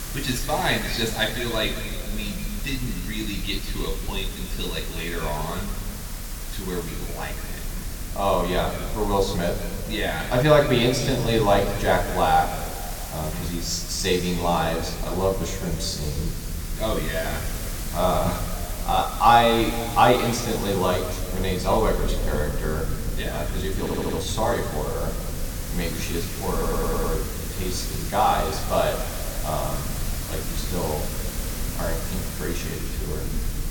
which is fine. It's just I feel like. We didn't really get to a point until like later on, to where we liked him. Oh yeah, for Will Smith. Yeah, I feel like we instantly like Jack Black, because um, mm-hmm. he's saving lives. I love the shrimp scene. Oh yeah, uh, uh, I I instantly liked Renee Zellweger's character. Yeah, because uh, you feel sorry for her. Maybe she has poor taste in guys, but um, like you still. Aren't ingratiated to her, uh